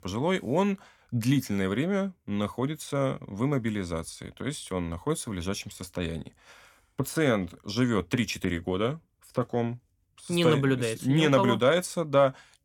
пожилой, он длительное время находится в иммобилизации, то есть он находится в лежачем состоянии. Пациент живет 3-4 года в таком не наблюдается. Не ни у наблюдается, кого? да.